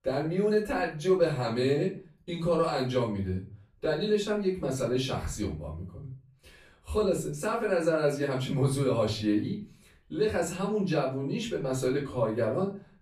در میون تعجب همه این کار رو انجام میده دلیلش هم یک مسئله شخصی عنوان میکنه خلاصه صرف نظر از یه همچین موضوع هاشیه ای لخ از همون جوونیش به مسائل کارگران